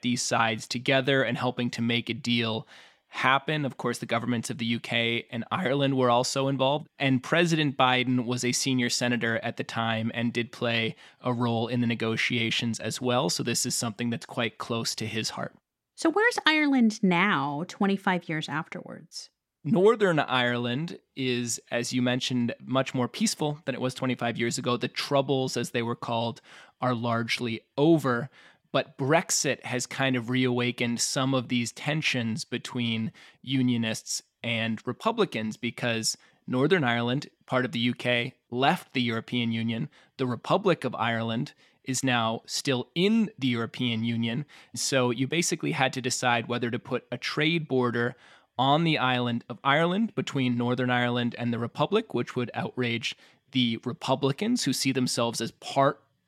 these sides together and helping to make a deal. Happen. Of course, the governments of the UK and Ireland were also involved. And President Biden was a senior senator at the time and did play a role in the negotiations as well. So, this is something that's quite close to his heart. So, where's Ireland now, 25 years afterwards? Northern Ireland is, as you mentioned, much more peaceful than it was 25 years ago. The troubles, as they were called, are largely over. But Brexit has kind of reawakened some of these tensions between unionists and Republicans because Northern Ireland, part of the UK, left the European Union. The Republic of Ireland is now still in the European Union. So you basically had to decide whether to put a trade border on the island of Ireland between Northern Ireland and the Republic, which would outrage the Republicans who see themselves as part